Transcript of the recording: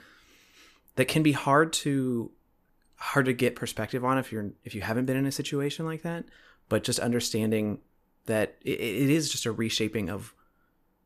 that can be hard to hard to get perspective on if you're if you haven't been in a situation like that, but just understanding that it, it is just a reshaping of